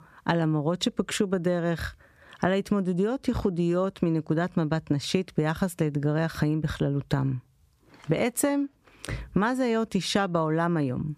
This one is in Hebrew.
על המורות שפגשו בדרך, על ההתמודדויות ייחודיות מנקודת מבט נשית ביחס לאתגרי החיים בכללותם. בעצם, מה זה היות אישה בעולם היום?